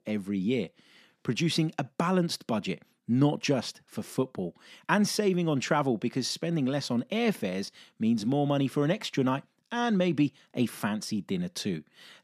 every year Producing a balanced budget, not just for football, and saving on travel because spending less on airfares means more money for an extra night and maybe a fancy dinner too.